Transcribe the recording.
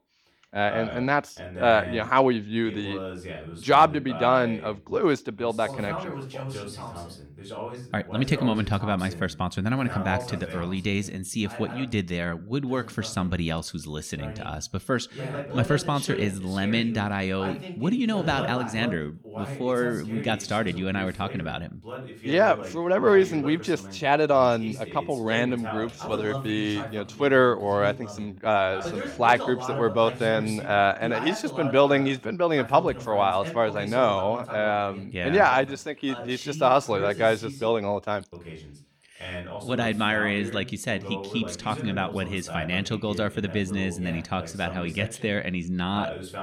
uh, and and that's uh, you know how we view the job to be done of glue is to build that connection for folks all right, let me take a moment to talk about my first sponsor and then I want to come back to the early days and see if what you did there would work for somebody else who's listening to us. But first, my first sponsor is lemon.io. What do you know about Alexander before we got started? You and I were talking about him. Yeah, for whatever reason, we've just chatted on a couple random groups, whether it be you know Twitter or I think some uh, some Slack groups that we're both in. Uh, and he's just been building; he's been building in public for a while, as far as I know. Um, yeah. And yeah, I just think he, he's just a hustler. That guy's just building all the time. What I admire is, like you said, he keeps talking about what his financial goals are for the business, and then he talks about how he gets there, and he's not